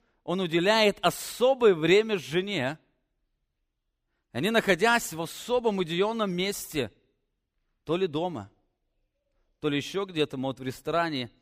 он уделяет особое время жене, они находясь в особом удивленном месте, то ли дома, то ли еще где-то, может, в ресторане,